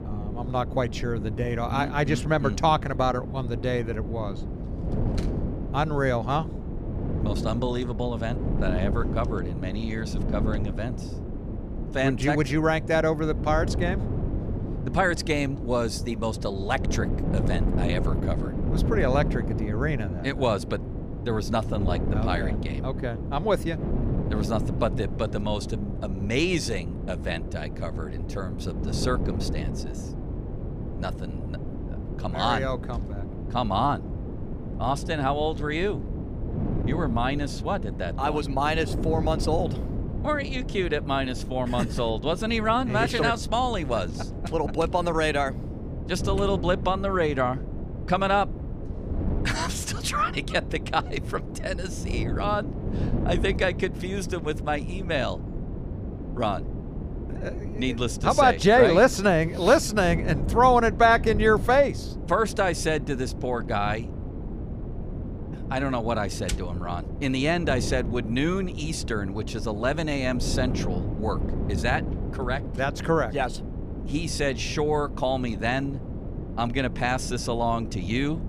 Um, I'm not quite sure of the date. I, mm-hmm. I just remember mm-hmm. talking about it on the day that it was. Unreal, huh? Most unbelievable event that I ever covered in many years of covering events. Would you, would you rank that over the Pirates game? The Pirates game was the most electric event I ever covered. It was pretty electric at the arena that. It night. was, but there was nothing like the okay. Pirate game. Okay. I'm with you. There was nothing but the but the most amazing event I covered in terms of the circumstances. Nothing uh, Come Mario on. Comeback. Come on. Austin, how old were you? You were minus what at that time? I was minus 4 months old. Weren't you cute at minus four months old? Wasn't he, Ron? yeah, Imagine short... how small he was. little blip on the radar. Just a little blip on the radar. Coming up. I'm still trying to get the guy from Tennessee, Ron. I think I confused him with my email, Ron. Needless to say. How about say, Jay right? listening, listening and throwing it back in your face? First I said to this poor guy. I don't know what I said to him, Ron. In the end, I said, Would noon Eastern, which is 11 a.m. Central, work? Is that correct? That's correct. Yes. He said, Sure. Call me then. I'm going to pass this along to you,